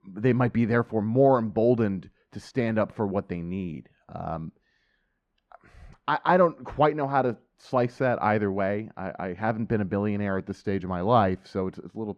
they might be therefore more emboldened to stand up for what they need. Um, I, I don't quite know how to slice that either way. I, I haven't been a billionaire at this stage of my life, so it's, it's a little